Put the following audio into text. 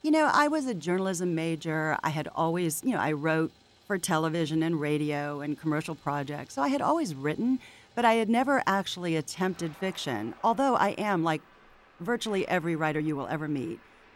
You know, I was a journalism major. I had always, you know, I wrote for television and radio and commercial projects. So I had always written, but I had never actually attempted fiction, although I am like virtually every writer you will ever meet.